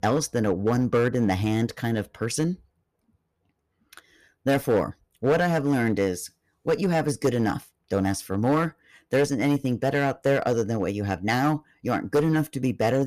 else than a one bird in the hand kind of person? Therefore, what I have learned is what you have is good enough. Don't ask for more. There isn't anything better out there other than what you have now. You aren't good enough to be better